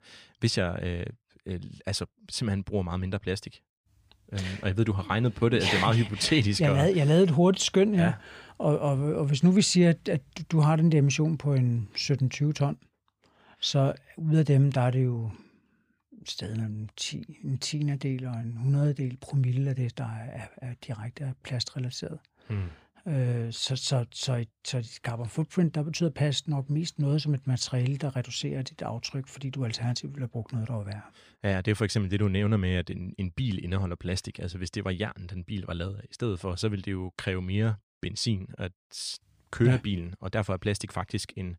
hvis jeg øh, øh, altså simpelthen bruger meget mindre plastik øh, og jeg ved du har regnet på det ja, at det er meget hypotetisk jeg, og, jeg, lavede, jeg lavede et hurtigt skøn ja, ja. Og, og og hvis nu vi siger at, at du har den der emission på en 17 20 ton så ud af dem der er det jo stedet en, ti, del og en hundrede del promille af det, der er, er, er direkte plastrelateret. Mm. Øh, så, så, så, så carbon footprint, der betyder plast nok mest noget som et materiale, der reducerer dit aftryk, fordi du alternativt vil have brugt noget, der var værre. Ja, det er for eksempel det, du nævner med, at en, en, bil indeholder plastik. Altså hvis det var jern, den bil var lavet af i stedet for, så ville det jo kræve mere benzin at køre ja. bilen. Og derfor er plastik faktisk en